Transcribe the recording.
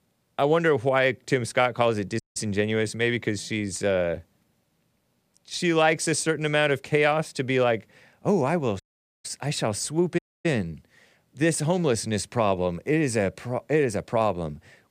I wonder why Tim Scott calls it disingenuous. Maybe because she's uh, she likes a certain amount of chaos to be like, oh, I will, I shall swoop in. This homelessness problem, it is a pro- it is a problem.